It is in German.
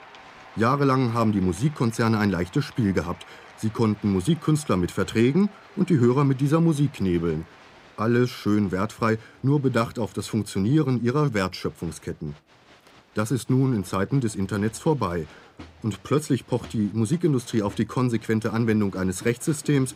Jahrelang haben die Musikkonzerne ein leichtes Spiel gehabt. Sie konnten Musikkünstler mit Verträgen und die Hörer mit dieser Musik knebeln. Alles schön wertfrei, nur bedacht auf das Funktionieren ihrer Wertschöpfungsketten. Das ist nun in Zeiten des Internets vorbei. Und plötzlich pocht die Musikindustrie auf die konsequente Anwendung eines Rechtssystems,